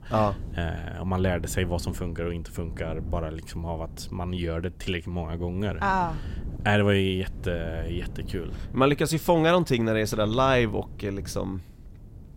eh, Och man lärde sig vad som funkar och inte funkar Bara liksom av att man gör det tillräckligt många gånger ja. Nej, det var ju jättekul jätte Man lyckas ju fånga någonting när det är sådär live och liksom